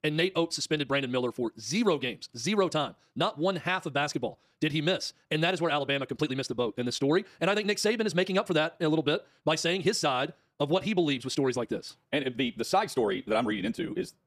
And Nate Oates suspended Brandon Miller for zero games, zero time, not one half of basketball did he miss. And that is where Alabama completely missed the boat in this story. And I think Nick Saban is making up for that in a little bit by saying his side of what he believes with stories like this. And the, the side story that I'm reading into is